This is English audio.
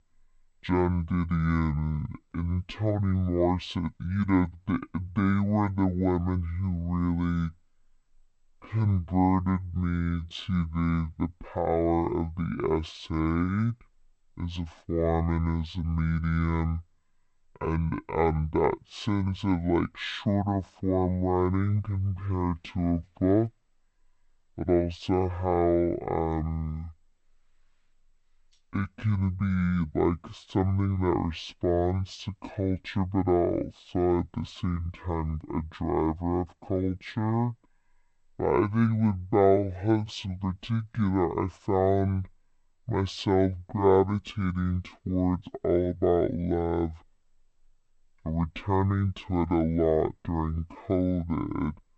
Joan Didion and, and Toni Morrison. You know, th- they were the women who really. Converted me to the the power of the essay as a form and as a medium, and, and that sense of like shorter form writing compared to a book, but also how um it can be like something that responds to culture, but also at the same time a driver of culture. But I think with bell hooks in particular, I found myself gravitating towards All About Love, returning to it a lot during COVID